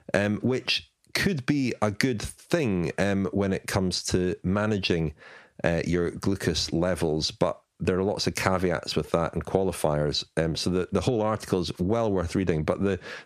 um, which could be a good thing um, when it comes to managing uh, your glucose levels. But there are lots of caveats with that and qualifiers. Um, so the, the whole article is well worth reading. But the